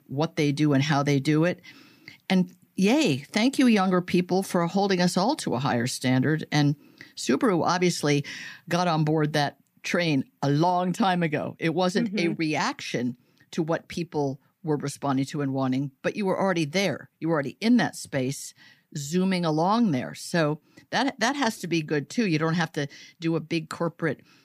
what they do, and how they do it. And yay, thank you, younger people, for holding us all to a higher standard. And Subaru obviously got on board that train a long time ago. It wasn't mm-hmm. a reaction to what people were responding to and wanting but you were already there you were already in that space zooming along there so that that has to be good too you don't have to do a big corporate